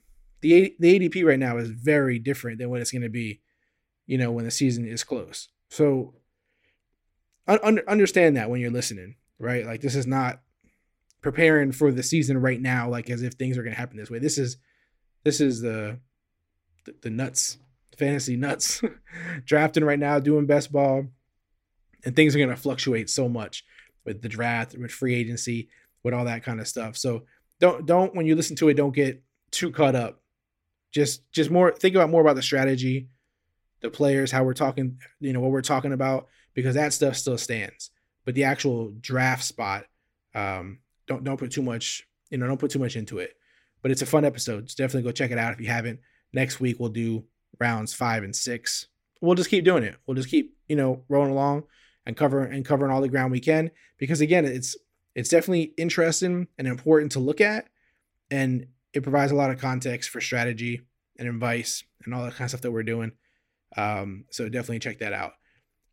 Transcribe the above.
the uh, the ADP right now is very different than what it's going to be, you know, when the season is close. So, un- understand that when you're listening, right? Like this is not preparing for the season right now, like as if things are going to happen this way. This is this is the the nuts fantasy nuts drafting right now, doing best ball, and things are going to fluctuate so much with the draft with free agency. With all that kind of stuff, so don't don't when you listen to it, don't get too caught up. Just just more think about more about the strategy, the players, how we're talking, you know, what we're talking about because that stuff still stands. But the actual draft spot, um, don't don't put too much, you know, don't put too much into it. But it's a fun episode. So definitely go check it out if you haven't. Next week we'll do rounds five and six. We'll just keep doing it. We'll just keep you know rolling along and covering and covering all the ground we can because again it's. It's definitely interesting and important to look at. And it provides a lot of context for strategy and advice and all that kind of stuff that we're doing. Um, so definitely check that out.